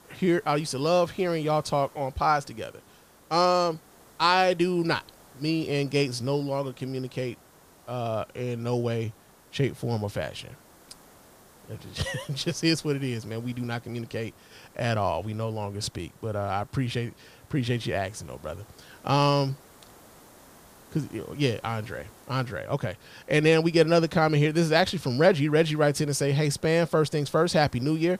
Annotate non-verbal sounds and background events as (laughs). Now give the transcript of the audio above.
here i used to love hearing y'all talk on pods together um i do not me and gates no longer communicate uh in no way shape form or fashion (laughs) just, just, just is what it is, man. We do not communicate at all. We no longer speak, but uh, I appreciate, appreciate your accent though, brother. Um, cause yeah, Andre, Andre. Okay. And then we get another comment here. This is actually from Reggie. Reggie writes in and say, Hey span, first things first, happy new year.